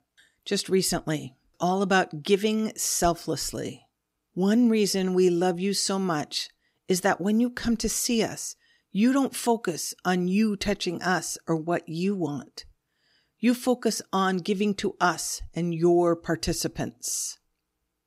just recently. All about giving selflessly. One reason we love you so much is that when you come to see us, you don't focus on you touching us or what you want. You focus on giving to us and your participants.